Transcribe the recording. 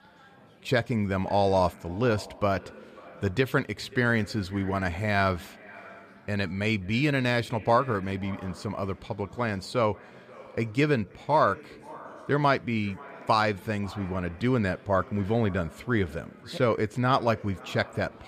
checking them all off the list, but the different experiences we want to have and it may be in a national park or it may be in some other public land so a given park there might be 5 things we want to do in that park and we've only done 3 of them so it's not like we've checked that